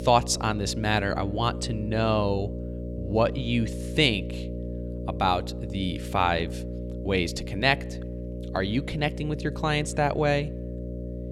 thoughts on this matter. I want to know what you think. About the five ways to connect. Are you connecting with your clients that way?